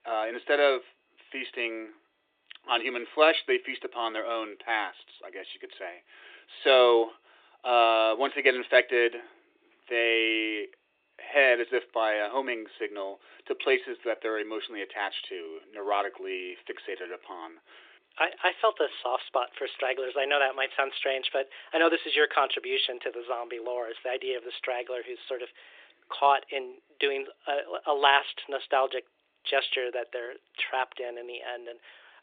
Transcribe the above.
Uh, instead of feasting on human flesh, they feast upon their own pasts, I guess you could say. So uh, once they get infected, they head as if by a homing signal to places that they're emotionally attached to, neurotically fixated upon. I felt a soft spot for stragglers. I know that might sound strange, but I know this is your contribution to the zombie lore is the idea of the straggler who's sort of caught in doing a, a last nostalgic gesture that they're trapped in in the end. And